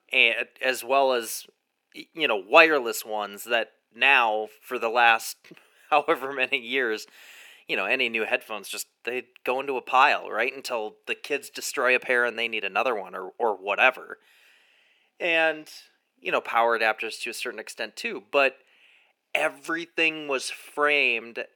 and as well as you know wireless ones that now for the last however many years you know any new headphones just they go into a pile right until the kids destroy a pair and they need another one or or whatever and you know power adapters to a certain extent too but everything was framed